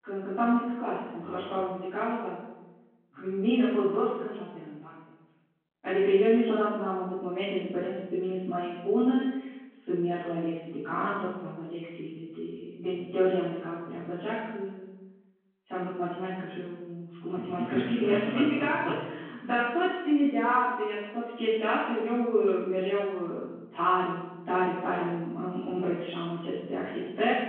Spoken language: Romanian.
Da, cântam muzică clasică pentru A, la școala muzicală, da. C- Mie mi-a fost dor scânt la pian, da, Adică eu niciodată n-am avut momente unde părinții pe mine să mă impună să merg la lecții de canto sau la lecțiile de... Bine, teoria muzicală nu prea îmi plăcea, că seamănă cu matematica și eu nu sunt cu matematica și chimia și fizica. Dar tot ce ține de artă, iată, toată chestia asta, eu mereu tare, tare, tare îmbrățișam aceste activități.